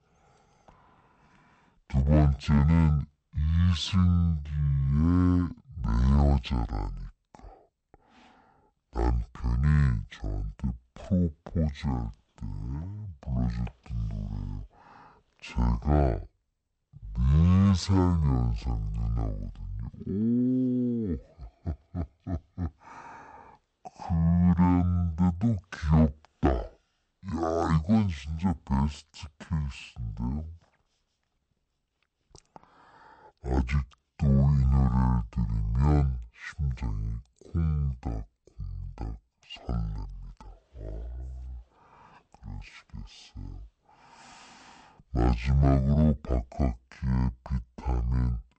두 번째는 이승기의 내 여자라니까. 남편이 저한테 프로포즈할 때 불러줬던 노래예요. 제가 네살 연상 누나거든요. 오, 그런데도 귀엽다. 야, 이건 진짜 베스트 케이스인데요. 아직도 이 노래를 들으면 심장이 콩닥콩닥 설렙니다. 아, 그러시겠어요. 마지막으로 박학기의 비타민.